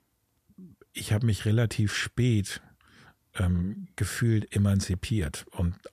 ich habe mich relativ spät ähm, gefühlt emanzipiert und